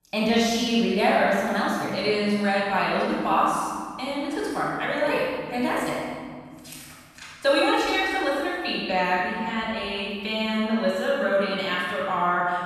And does she read it or does someone else read it? It is read by Elizabeth Foss and it's good so far. I really like Great. it. Fantastic. So, we want to share some listener feedback. We had a fan, Melissa, wrote in after our